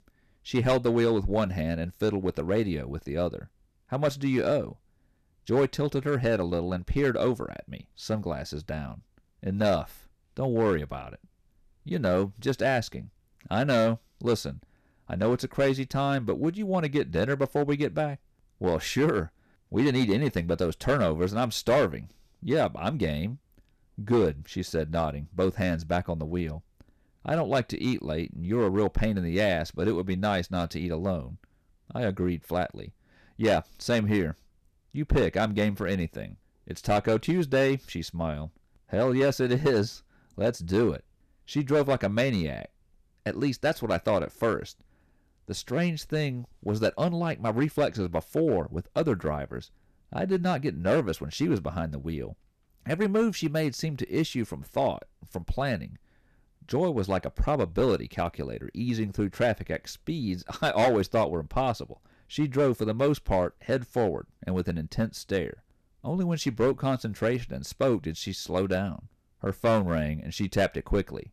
She held the wheel with one hand and fiddled with the radio with the other. How much do you owe? Joy tilted her head a little and peered over at me, sunglasses down. Enough. Don't worry about it. You know, just asking. I know. Listen, I know it's a crazy time, but would you want to get dinner before we get back? Well, sure. We didn't eat anything but those turnovers, and I'm starving. Yeah, I'm game. Good, she said, nodding, both hands back on the wheel. I don't like to eat late, and you're a real pain in the ass, but it would be nice not to eat alone. I agreed flatly. Yeah, same here. You pick. I'm game for anything. It's taco Tuesday," she smiled. "Hell yes it is. Let's do it." She drove like a maniac. At least that's what I thought at first. The strange thing was that unlike my reflexes before with other drivers, I did not get nervous when she was behind the wheel. Every move she made seemed to issue from thought, from planning. Joy was like a probability calculator, easing through traffic at speeds I always thought were impossible. She drove for the most part head forward and with an intense stare. Only when she broke concentration and spoke did she slow down. Her phone rang and she tapped it quickly.